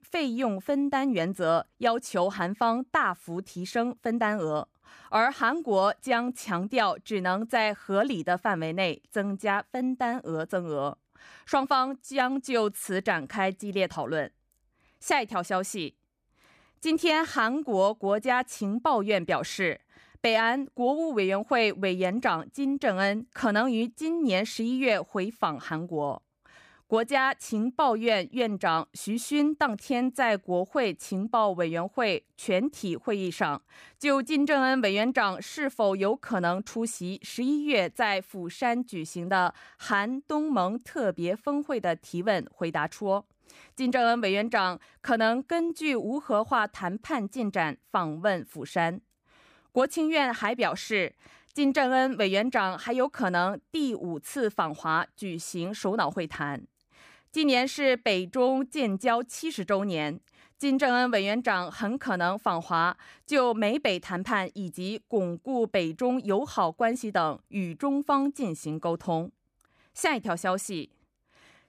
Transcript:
费用分担原则要求韩方大幅提升分担额，而韩国将强调只能在合理的范围内增加分担额增额。双方将就此展开激烈讨论。下一条消息：今天，韩国国家情报院表示，北韩国务委员会委员长金正恩可能于今年十一月回访韩国。国家情报院院长徐勋当天在国会情报委员会全体会议上，就金正恩委员长是否有可能出席十一月在釜山举行的韩东盟特别峰会的提问回答说，金正恩委员长可能根据无核化谈判进展访问釜山。国青院还表示，金正恩委员长还有可能第五次访华举行首脑会谈。今年是北中建交七十周年，金正恩委员长很可能访华，就美北谈判以及巩固北中友好关系等与中方进行沟通。下一条消息